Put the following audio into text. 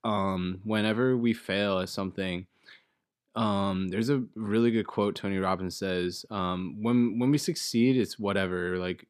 um, whenever we fail at something, um, there's a really good quote Tony Robbins says: um, "When when we succeed, it's whatever, like